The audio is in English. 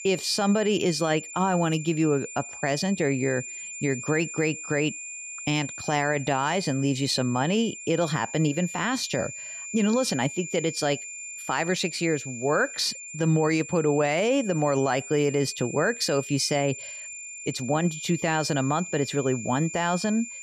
if somebody is like oh I want to give you a, a present or your your great great great aunt Clara dies and leaves you some money it'll happen even faster you know listen I think that it's like 5 or 6 years works the more you put away the more likely it is to work so if you say it's 1 to 2000 a month but it's really 1000